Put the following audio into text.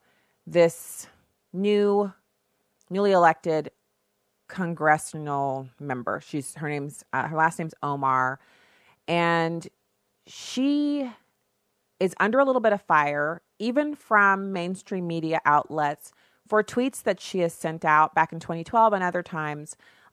this new newly elected congressional member she's her name's uh, her last name's omar and she is under a little bit of fire, even from mainstream media outlets, for tweets that she has sent out back in 2012 and other times